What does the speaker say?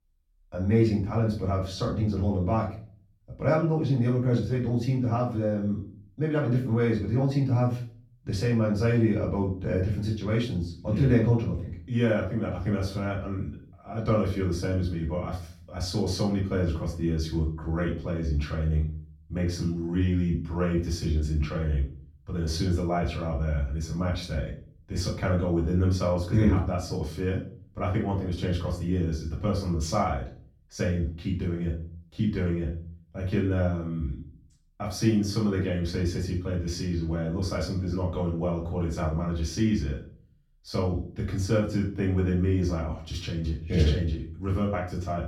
amazing talents, but have certain things that hold them back. But I am noticing the younger players of today don't seem to have, um, maybe they have it in different ways, but they don't seem to have the same anxiety about uh, different situations until yeah. they encounter them. I think. Yeah, I think that. I think that's fair. And I don't know if you're the same as me, but I I saw so many players across the years who were great players in training, make some really brave decisions in training, but then as soon as the lights are out there and it's a match day, they sort of kind of go within themselves because mm. they have that sort of fear. But I think one thing that's changed across the years is the person on the side saying, keep doing it, keep doing it. Like in, um, I've seen some of the games, say City have played this season, where it looks like something's not going well according to how the manager sees it. So the conservative thing within me is like, oh, just change it, just yeah. change it, revert back to